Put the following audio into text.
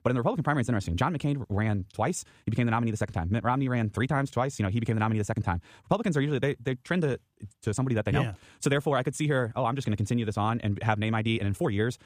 But in the Republican primary, it's interesting. John McCain ran twice. He became the nominee the second time. Mitt Romney ran three times, twice. You know, he became the nominee the second time. Republicans are usually, they, they trend to to somebody that they know. Yeah. So, therefore, I could see here, oh, I'm just going to continue this on and have name ID. And in four years,